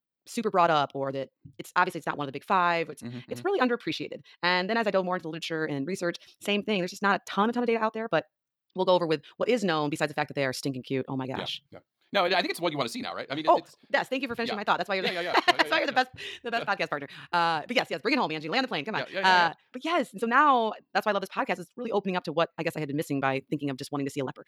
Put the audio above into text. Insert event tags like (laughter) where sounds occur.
super brought up or that. It's obviously it's not one of the big five. It's mm-hmm, mm-hmm. it's really underappreciated. And then as I dove more into the literature and research, same thing. There's just not a ton, a ton of data out there. But we'll go over with what is known. Besides the fact that they are stinking cute. Oh my gosh. Yeah. yeah. No, I think it's what you want to see now, right? I mean, it, oh. it's – yes thank you for finishing yeah. my thought that's why you're the. yeah, yeah, yeah. yeah, yeah, yeah. (laughs) that's why you're the yeah. best the best yeah. podcast partner uh, but yes yes bring it home angie land the plane come on yeah. Yeah, yeah, uh, yeah. but yes and so now that's why i love this podcast is really opening up to what i guess i had been missing by thinking of just wanting to see a